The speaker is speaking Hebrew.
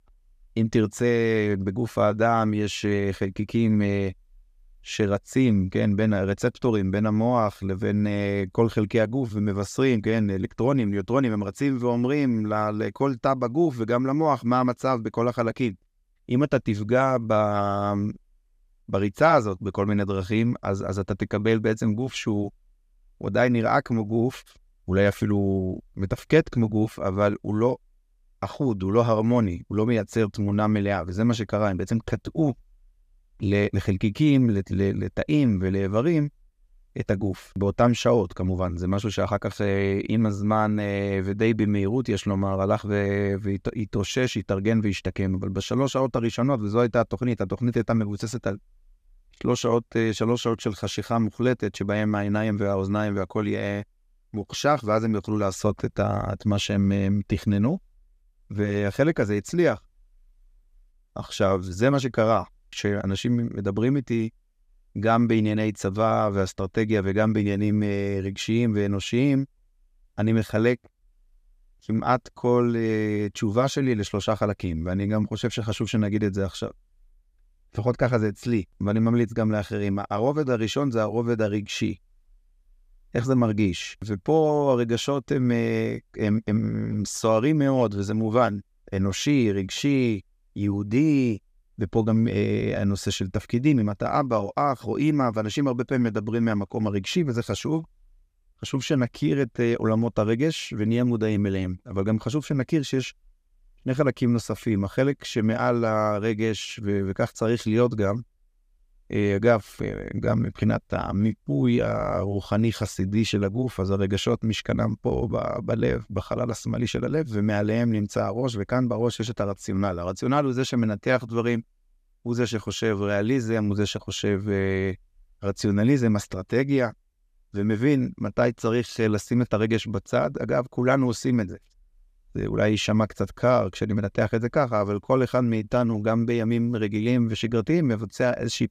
אם תרצה, בגוף האדם יש חלקיקים שרצים כן, בין הרצפטורים, בין המוח לבין כל חלקי הגוף, ומבשרים, כן, אלקטרונים, ניוטרונים, הם רצים ואומרים לכל תא בגוף וגם למוח מה המצב בכל החלקים. אם אתה תפגע ב... בריצה הזאת בכל מיני דרכים, אז, אז אתה תקבל בעצם גוף שהוא עדיין נראה כמו גוף, אולי אפילו מתפקד כמו גוף, אבל הוא לא... אחוד, הוא לא הרמוני, הוא לא מייצר תמונה מלאה, וזה מה שקרה, הם בעצם קטעו לחלקיקים, לת, לתאים ולאיברים את הגוף, באותן שעות כמובן, זה משהו שאחר כך אה, עם הזמן אה, ודי במהירות, יש לומר, הלך והתאושש, וית, התארגן והשתקם, אבל בשלוש שעות הראשונות, וזו הייתה התוכנית, התוכנית הייתה מבוססת על שלוש שעות שלוש שעות של חשיכה מוחלטת, שבהם העיניים והאוזניים והכל יהיה מוחשך, ואז הם יוכלו לעשות את, ה, את מה שהם הם, תכננו. והחלק הזה הצליח. עכשיו, זה מה שקרה, כשאנשים מדברים איתי גם בענייני צבא ואסטרטגיה וגם בעניינים רגשיים ואנושיים, אני מחלק כמעט כל תשובה שלי לשלושה חלקים, ואני גם חושב שחשוב שנגיד את זה עכשיו. לפחות ככה זה אצלי, ואני ממליץ גם לאחרים. הרובד הראשון זה הרובד הרגשי. איך זה מרגיש? ופה הרגשות הם, הם, הם סוערים מאוד, וזה מובן, אנושי, רגשי, יהודי, ופה גם הנושא של תפקידים, אם אתה אבא או אח או אימא, ואנשים הרבה פעמים מדברים מהמקום הרגשי, וזה חשוב. חשוב שנכיר את עולמות הרגש ונהיה מודעים אליהם, אבל גם חשוב שנכיר שיש שני חלקים נוספים, החלק שמעל הרגש, ו- וכך צריך להיות גם, אגב, גם מבחינת המיפוי הרוחני-חסידי של הגוף, אז הרגשות משכנם פה ב- בלב, בחלל השמאלי של הלב, ומעליהם נמצא הראש, וכאן בראש יש את הרציונל. הרציונל הוא זה שמנתח דברים, הוא זה שחושב ריאליזם, הוא זה שחושב אה, רציונליזם, אסטרטגיה, ומבין מתי צריך לשים את הרגש בצד. אגב, כולנו עושים את זה. זה אולי יישמע קצת קר כשאני מנתח את זה ככה, אבל כל אחד מאיתנו, גם בימים רגילים ושגרתיים, מבצע איזושהי